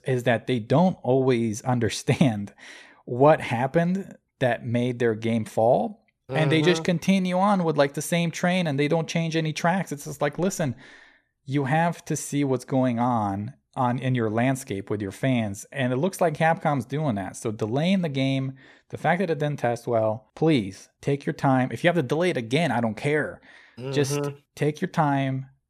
is that they don't always understand. what happened that made their game fall uh-huh. and they just continue on with like the same train and they don't change any tracks it's just like listen you have to see what's going on on in your landscape with your fans and it looks like capcom's doing that so delaying the game the fact that it didn't test well please take your time if you have to delay it again i don't care uh-huh. just take your time